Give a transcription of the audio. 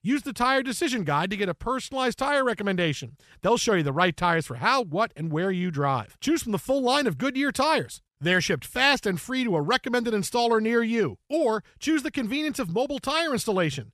Use the Tire Decision Guide to get a personalized tire recommendation. They'll show you the right tires for how, what, and where you drive. Choose from the full line of Goodyear tires. They're shipped fast and free to a recommended installer near you, or choose the convenience of mobile tire installation.